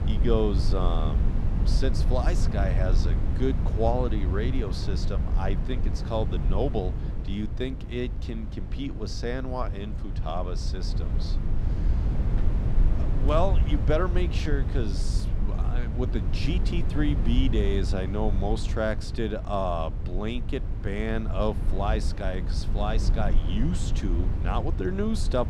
He goes um, Since FlySky has a good quality radio system, I think it's called the Noble. Do you think it can compete with Sanwa and Futaba systems? well you better make sure because with the gt3b days i know most tracks did a blanket ban of fly sky because fly sky used to not with their new stuff